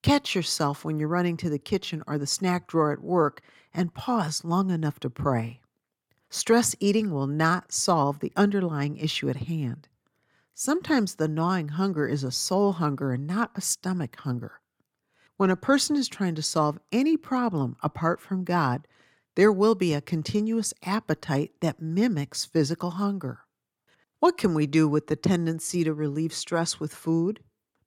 Catch yourself when you're running to the kitchen or the snack drawer at work and pause long enough to pray. Stress eating will not solve the underlying issue at hand. Sometimes the gnawing hunger is a soul hunger and not a stomach hunger. When a person is trying to solve any problem apart from God, there will be a continuous appetite that mimics physical hunger. What can we do with the tendency to relieve stress with food?